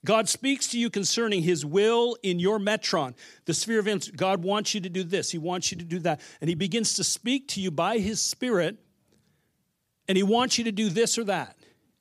God speaks to you concerning His will in your metron, the sphere of events. God wants you to do this. He wants you to do that. And He begins to speak to you by His spirit, and He wants you to do this or that.